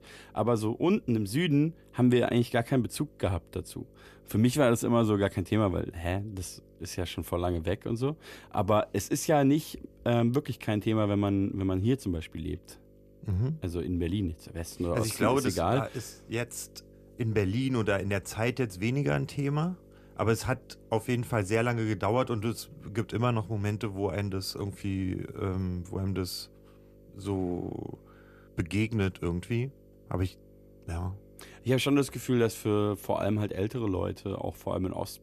aber so unten im Süden haben wir eigentlich gar keinen Bezug gehabt dazu. Für mich war das immer so gar kein Thema, weil hä, das ist ja schon vor lange weg und so. Aber es ist ja nicht ähm, wirklich kein Thema, wenn man wenn man hier zum Beispiel lebt, mhm. also in Berlin nicht, Westen oder also Ost, ich glaube, das egal. Ist, da ist Jetzt in Berlin oder in der Zeit jetzt weniger ein Thema, aber es hat auf jeden Fall sehr lange gedauert und es gibt immer noch Momente, wo einem das irgendwie, ähm, wo einem das so begegnet irgendwie. Aber ich, ja, ich habe schon das Gefühl, dass für vor allem halt ältere Leute, auch vor allem in